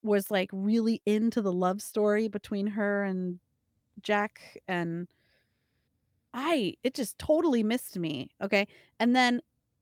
was like really into the love story between her and Jack. And I, it just totally missed me. Okay. And then,